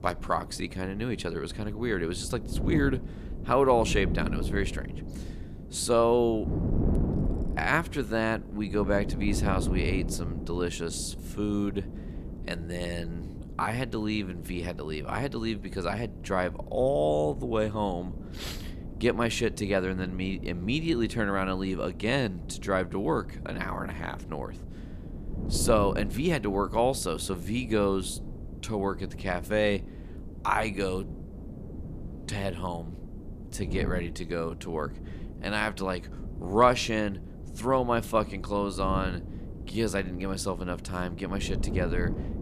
by proxy kind of knew each other it was kind of weird it was just like this weird how it all shaped down it was very strange so after that, we go back to V's house. We ate some delicious food. And then I had to leave, and V had to leave. I had to leave because I had to drive all the way home, get my shit together, and then me- immediately turn around and leave again to drive to work an hour and a half north. So, and V had to work also. So, V goes to work at the cafe. I go to head home to get ready to go to work. And I have to like rush in. Throw my fucking clothes on because I didn't give myself enough time. Get my shit together,